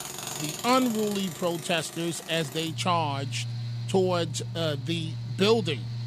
the unruly protesters as they charged towards uh, the building.